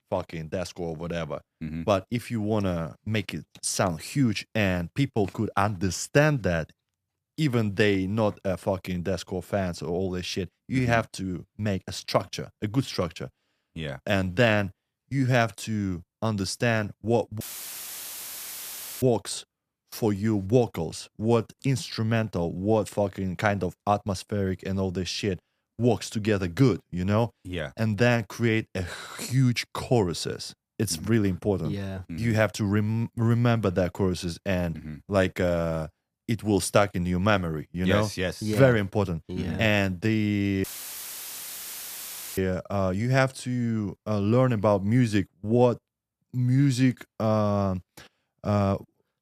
fucking disco or whatever mm-hmm. but if you wanna make it sound huge and people could understand that even they not a uh, fucking or fans or all this shit you mm-hmm. have to make a structure a good structure yeah and then you have to understand what works for your vocals what instrumental what fucking kind of atmospheric and all this shit works together good you know yeah and then create a huge choruses it's mm-hmm. really important yeah mm-hmm. you have to rem- remember that choruses and mm-hmm. like uh it will stuck in your memory, you know. Yes, yes, very yeah. important. Yeah. And the uh, you have to uh, learn about music, what music, uh,